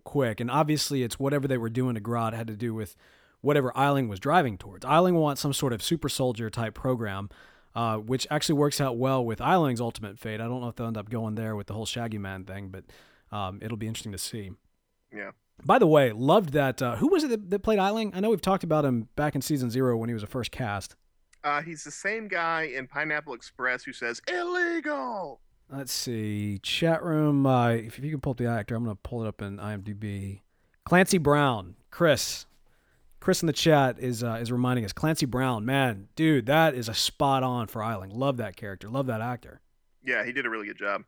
quick. And obviously it's whatever they were doing to Grod had to do with whatever Eiling was driving towards. Eiling wants some sort of super soldier type program, uh, which actually works out well with Eiling's ultimate fate. I don't know if they'll end up going there with the whole Shaggy Man thing, but um, it'll be interesting to see. Yeah. By the way, loved that. Uh, who was it that, that played Eiling? I know we've talked about him back in season zero when he was a first cast. Uh, he's the same guy in Pineapple Express who says, illegal. Let's see. Chat room. Uh, if, if you can pull up the actor, I'm going to pull it up in IMDb. Clancy Brown. Chris. Chris in the chat is, uh, is reminding us. Clancy Brown. Man, dude, that is a spot on for Eiling. Love that character. Love that actor. Yeah, he did a really good job